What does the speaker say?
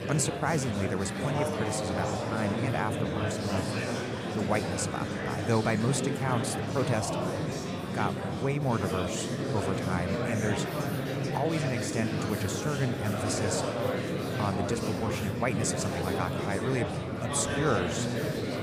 unsurprisingly, there was plenty of criticism at the time and afterwards of the whiteness of Occupy, though by most accounts, the protest got way more diverse over time. And there's Always an extent into which a certain emphasis on the disproportionate whiteness of something like Occupy it really ob- obscures